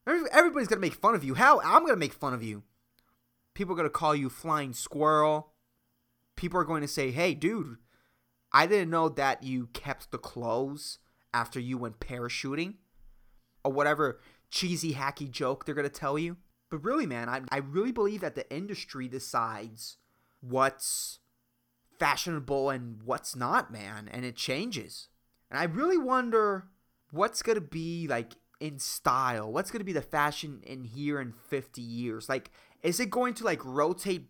Everybody's gonna make fun of you. Hell, I'm gonna make fun of you. People are gonna call you flying squirrel. People are going to say, hey, dude, I didn't know that you kept the clothes after you went parachuting, or whatever cheesy, hacky joke they're gonna tell you. But really, man, I, I really believe that the industry decides what's fashionable and what's not, man, and it changes. And I really wonder what's gonna be like in style. What's gonna be the fashion in here in 50 years? Like, is it going to like rotate